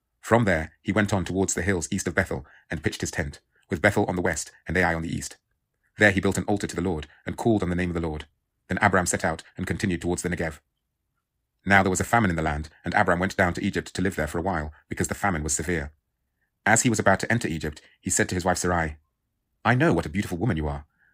From there he went on towards the hills east of Bethel and pitched his tent with Bethel on the west and Ai on the east there he built an altar to the lord and called on the name of the lord then abram set out and continued towards the negev now there was a famine in the land and abram went down to egypt to live there for a while because the famine was severe as he was about to enter egypt he said to his wife sarai i know what a beautiful woman you are